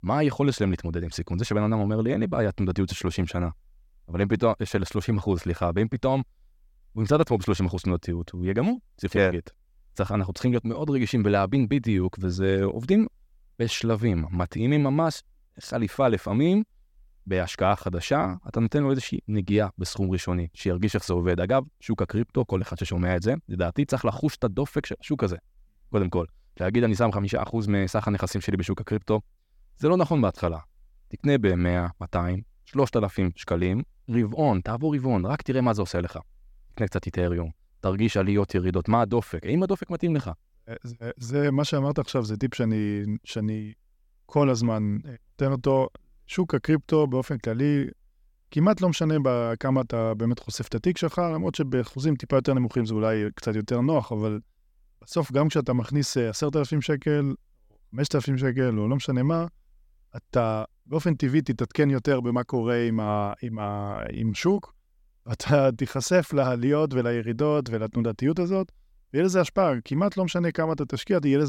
מה יכולת שלהם להתמודד עם סיכון. זה שבן אדם אומר לי, אין לי בעיה, תנודתיות של 30 שנה. אבל אם פתאום, של 30 אחוז, סליחה, ואם פתאום, הוא ימצא את עצמו ב-30 אחוז תנודתיות, הוא יהיה גמור, זה פייר. אנחנו צריכים להיות מאוד רגישים ולהבין בדיוק, וזה עובדים בשלבים, מתאימים ממש, סליפה לפעמים. בהשקעה חדשה, אתה נותן לו איזושהי נגיעה בסכום ראשוני, שירגיש איך זה עובד. אגב, שוק הקריפטו, כל אחד ששומע את זה, לדעתי צריך לחוש את הדופק של השוק הזה. קודם כל, להגיד אני שם חמישה אחוז מסך הנכסים שלי בשוק הקריפטו, זה לא נכון בהתחלה. תקנה ב-100, 200, 3000 שקלים, רבעון, תעבור רבעון, רק תראה מה זה עושה לך. תקנה קצת היטריום, תרגיש עליות ירידות, מה הדופק, האם הדופק מתאים לך? זה, זה, זה מה שאמרת עכשיו, זה טיפ שאני, שאני כל הזמן אתן אותו. שוק הקריפטו באופן כללי, כמעט לא משנה כמה אתה באמת חושף את התיק שלך, למרות שבאחוזים טיפה יותר נמוכים זה אולי קצת יותר נוח, אבל בסוף גם כשאתה מכניס 10,000 שקל, 5,000 שקל או לא משנה מה, אתה באופן טבעי תתעדכן יותר במה קורה עם, ה... עם, ה... עם שוק, אתה תיחשף לעליות ולירידות ולתנודתיות הזאת, ויהיה לזה השפעה, כמעט לא משנה כמה אתה תשקיע, תהיה